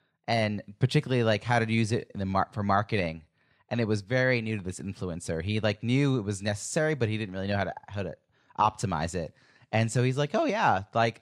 and particularly like how to use it in the mar- for marketing and it was very new to this influencer he like knew it was necessary but he didn't really know how to how to optimize it and so he's like oh yeah like